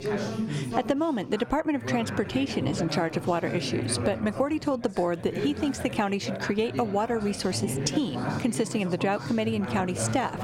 At the moment, the Department of Transportation is in charge of water issues, but McGordy told the board that he thinks the county should create a water resources team consisting of the Drought Committee and county staff